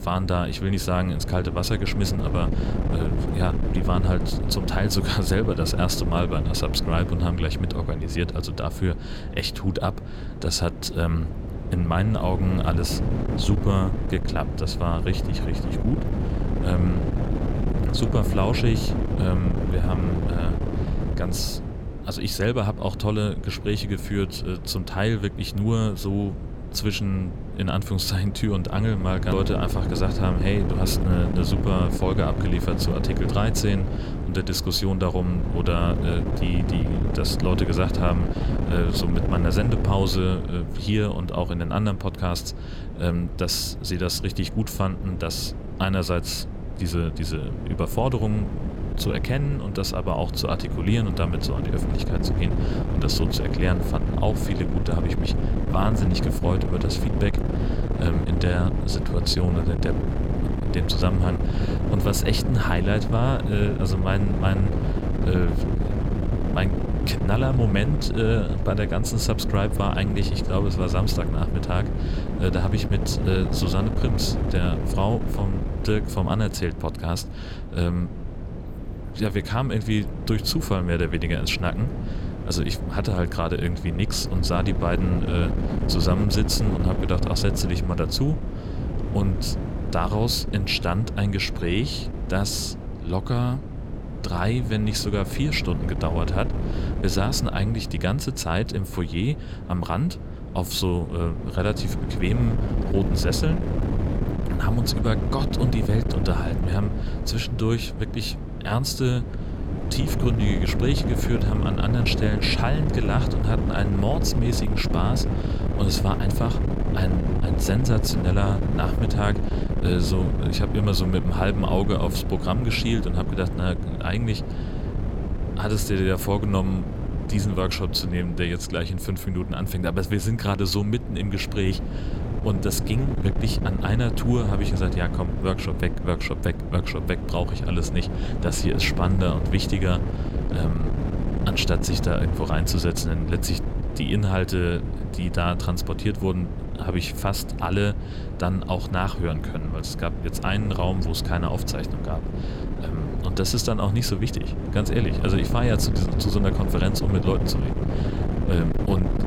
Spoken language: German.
waren da ich will nicht sagen ins kalte Wasser geschmissen aber äh, ja die waren halt zum Teil sogar selber das erste Mal bei einer Subscribe und haben gleich mitorganisiert also dafür echt Hut ab das hat ähm, in meinen Augen alles super geklappt. Das war richtig, richtig gut. Ähm, super flauschig. Ähm, wir haben äh, ganz, also ich selber habe auch tolle Gespräche geführt, äh, zum Teil wirklich nur so zwischen, in Anführungszeichen, Tür und Angel mal Leute einfach gesagt haben, hey, du hast eine, eine super Folge abgeliefert zu Artikel 13 und der Diskussion darum, oder äh, die, die das Leute gesagt haben, äh, so mit meiner Sendepause äh, hier und auch in den anderen Podcasts, äh, dass sie das richtig gut fanden, dass einerseits diese, diese Überforderung zu erkennen und das aber auch zu artikulieren und damit so an die Öffentlichkeit zu gehen und das so zu erklären, fanden auch viele gut. Da habe ich mich wahnsinnig gefreut über das Feedback ähm, in der Situation oder in, der, in, in dem Zusammenhang. Und was echt ein Highlight war, äh, also mein mein, äh, mein Naller Moment äh, bei der ganzen Subscribe war eigentlich, ich glaube es war Samstagnachmittag, äh, da habe ich mit äh, Susanne Prims, der Frau vom Dirk vom Anerzählt-Podcast, ähm, ja, wir kamen irgendwie durch Zufall mehr oder weniger ins Schnacken. Also ich hatte halt gerade irgendwie nix und sah die beiden äh, zusammensitzen und habe gedacht, ach, setze dich mal dazu. Und daraus entstand ein Gespräch, das locker. Drei, wenn nicht sogar vier Stunden gedauert hat. Wir saßen eigentlich die ganze Zeit im Foyer am Rand auf so äh, relativ bequemen roten Sesseln und haben uns über Gott und die Welt unterhalten. Wir haben zwischendurch wirklich ernste, tiefgründige Gespräche geführt, haben an anderen Stellen schallend gelacht und hatten einen mordsmäßigen Spaß und es war einfach. Ein, ein sensationeller Nachmittag äh, so ich habe immer so mit einem halben Auge aufs Programm geschielt und habe gedacht na eigentlich hattest du dir ja vorgenommen diesen Workshop zu nehmen der jetzt gleich in fünf Minuten anfängt aber wir sind gerade so mitten im Gespräch und das ging wirklich an einer Tour habe ich gesagt ja komm Workshop weg Workshop weg Workshop weg brauche ich alles nicht das hier ist spannender und wichtiger ähm, Anstatt sich da irgendwo reinzusetzen, denn letztlich die Inhalte, die da transportiert wurden, habe ich fast alle dann auch nachhören können, weil es gab jetzt einen Raum, wo es keine Aufzeichnung gab. Und das ist dann auch nicht so wichtig. Ganz ehrlich. Also ich fahre ja zu dieser, zu so einer Konferenz, um mit Leuten zu reden. Und